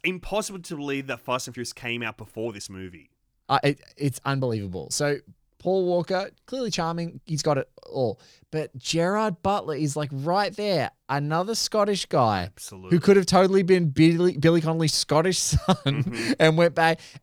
impossible to believe that Fast and Furious came out before this movie. Uh, it, it's unbelievable. So Paul Walker, clearly charming, he's got it all. But Gerard Butler is like right there, another Scottish guy, Absolutely. who could have totally been Billy, Billy Connolly's Scottish son, mm-hmm. and went back.